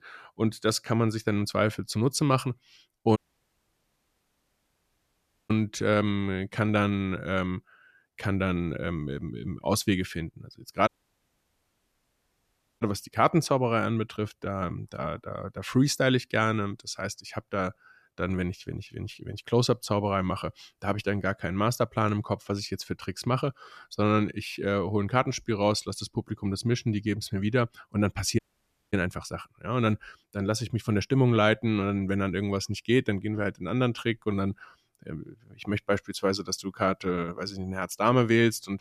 und das kann man sich dann im Zweifel zunutze machen und ähm, kann dann, ähm, kann dann ähm, Auswege finden. Also jetzt gerade was die Kartenzauberei anbetrifft, da, da, da, da freestyle ich gerne. Das heißt, ich habe da dann, wenn ich, wenn ich wenn ich wenn ich Close-up-Zauberei mache, da habe ich dann gar keinen Masterplan im Kopf, was ich jetzt für Tricks mache, sondern ich äh, hole ein Kartenspiel raus, lasse das Publikum das mischen, die geben es mir wieder und dann passieren einfach Sachen. Ja? Und dann dann lasse ich mich von der Stimmung leiten. Und dann, wenn dann irgendwas nicht geht, dann gehen wir halt den anderen Trick. Und dann äh, ich möchte beispielsweise, dass du Karte, weiß ich, eine herz wählst und